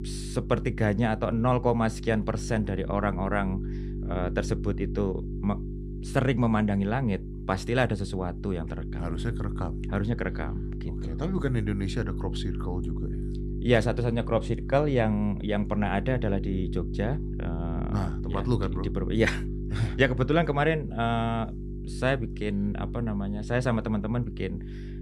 sepertiganya atau 0, sekian persen dari orang-orang uh, tersebut itu me- sering memandangi langit, pastilah ada sesuatu yang terekam. Harusnya kerekam. Harusnya kerekam. Gitu. Okay. Tapi bukan di Indonesia ada crop circle juga ya. Iya, satu-satunya crop circle yang yang pernah ada adalah di Jogja. Uh, nah, tempat ya, lu kan, Bro. Di- diper- iya. Ya kebetulan kemarin uh, saya bikin apa namanya? Saya sama teman-teman bikin